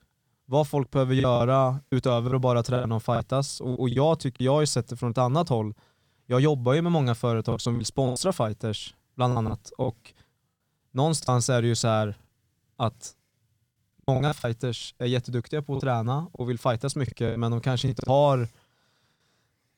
vad folk behöver göra utöver att bara träna och fightas och, och jag tycker jag har sett det från ett annat håll. Jag jobbar ju med många företag som vill sponsra fighters bland annat och någonstans är det ju så här att många fighters är jätteduktiga på att träna och vill fightas mycket men de kanske inte har